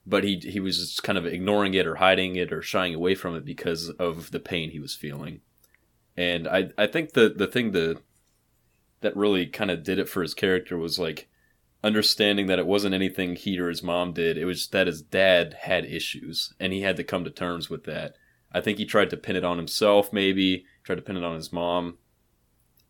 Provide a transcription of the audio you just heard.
but he he was just kind of ignoring it or hiding it or shying away from it because of the pain he was feeling and i i think the the thing the that really kind of did it for his character was like understanding that it wasn't anything he or his mom did it was just that his dad had issues and he had to come to terms with that I think he tried to pin it on himself, maybe he tried to pin it on his mom,